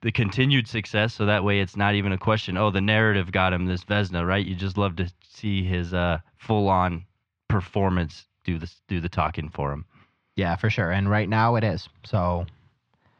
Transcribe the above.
the continued success, so that way it's not even a question. Oh, the narrative got him this Vesna, right? You just love to see his uh, full on performance do this do the talking for him. Yeah, for sure. And right now it is. So,